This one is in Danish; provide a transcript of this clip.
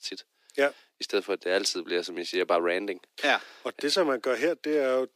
tit. Ja i stedet for, at det altid bliver, som jeg siger, bare ranting. Ja. Og det, som man gør her, det er jo